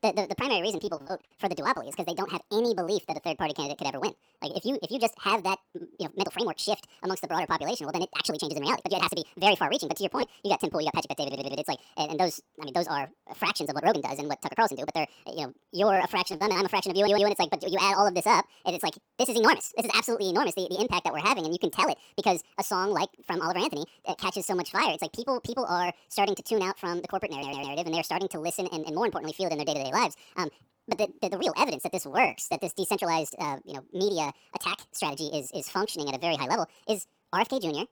the, the the primary reason people vote for the duopoly is because they don't have any belief that a third party candidate could ever win. Like if you if you just have that you know mental framework shift amongst the broader population, well then it actually changes in reality. But you, it has to be very far reaching. But to your point, you got Tim Pool, you got Patrick Bet David. It's like and and those I mean those are fractions of what Rogan does and what Tucker Carlson do. But they're you know you're a fraction of them and I'm a fraction of you. And it's like but you add all of this up and it's like. This is enormous. This is absolutely enormous. The the impact that we're having, and you can tell it because a song like from Oliver Anthony catches so much fire. It's like people people are starting to tune out from the corporate narrative, and they are starting to listen and and more importantly feel it in their day to day lives. Um, but the the the real evidence that this works, that this decentralized uh, you know media attack strategy is is functioning at a very high level, is rfk jr